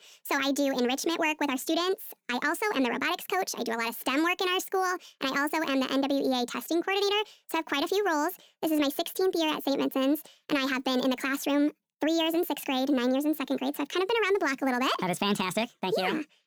so i do enrichment work with our students i also am the robotics coach i do a lot of stem work in our school and i also am the nwea testing coordinator so i have quite a few roles this is my 16th year at st vincent's and i have been in the classroom Three years in sixth grade, nine years in second grade. So I've kind of been around the block a little bit. That is fantastic. Thank yeah. you.